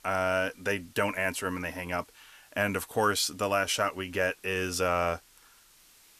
Uh they don't answer him and they hang up. And of course, the last shot we get is uh